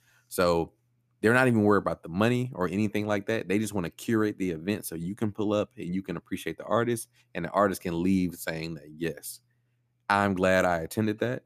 so they're not even worried about the money or anything like that they just want to curate the event so you can pull up and you can appreciate the artist, and the artist can leave saying that yes I'm glad I attended that